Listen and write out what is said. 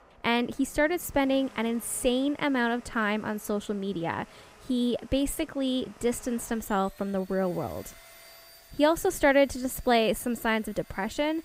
And he started spending an insane amount of time on social media. He basically distanced himself from the real world. He also started to display some signs of depression,